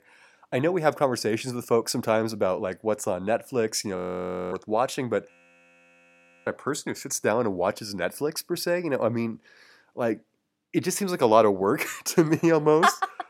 I know we have conversations with folks sometimes about like what's on Netflix, you know, worth watching, but kind of person who sits down and watches Netflix per se, you know, I mean like it just seems like a lot of work to me almost